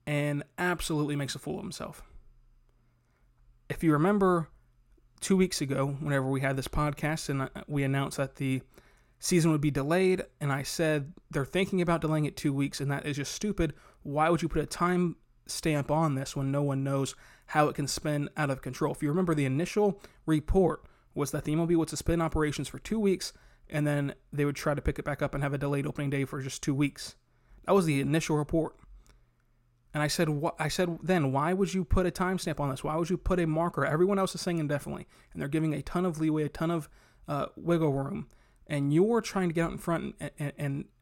and absolutely makes a fool of himself. If you remember, two weeks ago, whenever we had this podcast and we announced that the Season would be delayed, and I said, they're thinking about delaying it two weeks, and that is just stupid. Why would you put a time stamp on this when no one knows how it can spin out of control? If you remember, the initial report was that the MLB would suspend operations for two weeks, and then they would try to pick it back up and have a delayed opening day for just two weeks. That was the initial report. And I said, wh- I said then, why would you put a time stamp on this? Why would you put a marker? Everyone else is saying indefinitely, and they're giving a ton of leeway, a ton of uh, wiggle room. And you're trying to get out in front and, and, and